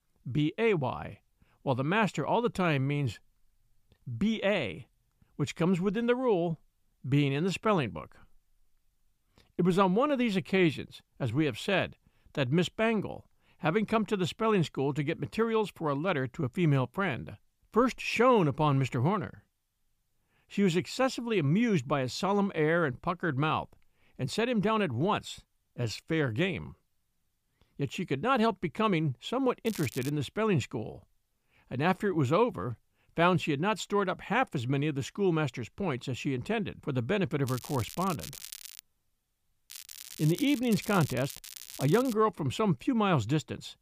B A Y, while the master all the time means B A, which comes within the rule, being in the spelling book. It was on one of these occasions, as we have said, that Miss Bangle, having come to the spelling school to get materials for a letter to a female friend, first shone upon mr Horner. She was excessively amused by his solemn air and puckered mouth, and set him down at once as "fair game." Yet she could not help becoming somewhat interested in the spelling school, and after it was over, found she had not stored up half as many of the schoolmaster's points as she intended for the benefit of her correspondent. In the evening's contest, a young girl from some few miles distance,